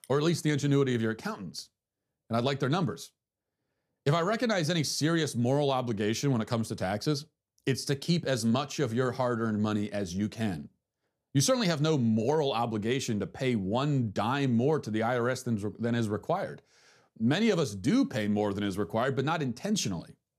or at least the ingenuity of your accountants, and I'd like their numbers. If I recognize any serious moral obligation when it comes to taxes, it's to keep as much of your hard-earned money as you can you certainly have no moral obligation to pay one dime more to the irs than is required many of us do pay more than is required but not intentionally